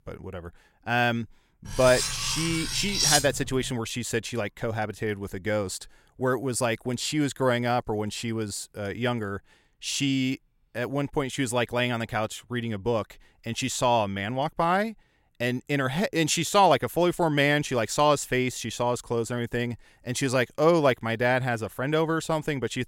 but whatever. Um, but she she had that situation where she said she like cohabitated with a ghost, where it was like when she was growing up or when she was uh, younger she at one point she was like laying on the couch reading a book and she saw a man walk by and in her head and she saw like a fully formed man she like saw his face she saw his clothes and everything and she was like oh like my dad has a friend over or something but she